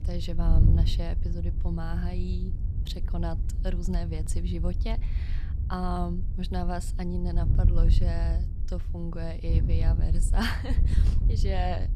že vám naše epizody pomáhají překonat různé věci v životě. A možná vás ani nenapadlo, že to funguje i via versa. že